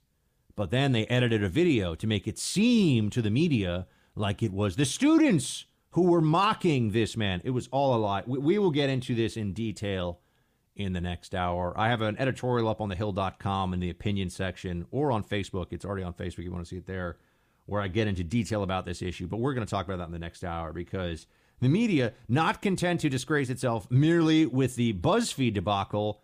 But then they edited a video to make it seem to the media like it was the students. Who were mocking this man. It was all a lie. We, we will get into this in detail in the next hour. I have an editorial up on thehill.com in the opinion section or on Facebook. It's already on Facebook. If you want to see it there where I get into detail about this issue. But we're going to talk about that in the next hour because the media, not content to disgrace itself merely with the BuzzFeed debacle,